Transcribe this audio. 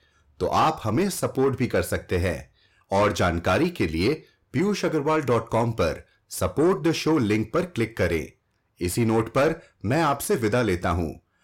तो आप हमें सपोर्ट भी कर सकते हैं और जानकारी के लिए पियूष अग्रवाल डॉट कॉम पर सपोर्ट द शो लिंक पर क्लिक करें इसी नोट पर मैं आपसे विदा लेता हूं